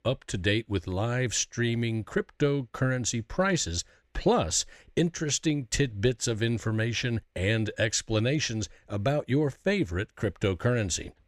up to date with live streaming cryptocurrency prices plus interesting tidbits of information and explanations about your favorite cryptocurrency